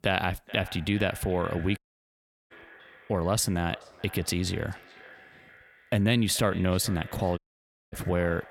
that after you do that for a week or less than that, it gets easier. And then you start noticing that quality life where